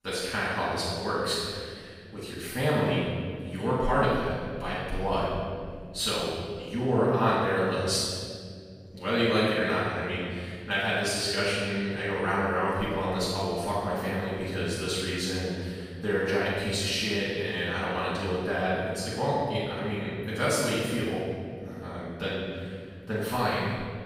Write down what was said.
That's kind of how this all works with your family, you're part of that by blood. So you're on their list. Whether you like it or not. I mean, and I've had this discussion, I go round and round with people on this, oh, well, fuck my family because this reason and they're a giant piece of shit and I don't want to deal with that and it's like, well, you know, I mean, if that's the way you feel, uh, then then fine.